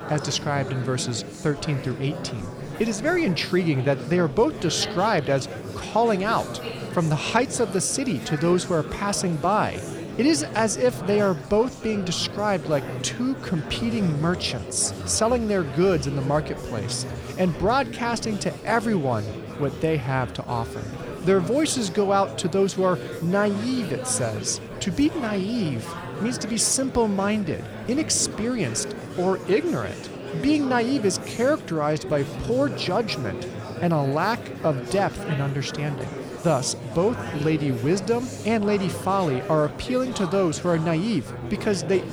as described in verses 13 through 18. It is very intriguing that they are both described as calling out from the heights of the city to those who are passing by. It is as if they are both being described like two competing merchants selling their goods in the marketplace and broadcasting to everyone what they have to offer. Their voices go out to those who are naive, it says. To be naive, Means to be simple minded, inexperienced, or ignorant. Being naive is characterized by poor judgment and a lack of depth in understanding. Thus, both Lady Wisdom and Lady Folly are appealing to those who are naive because they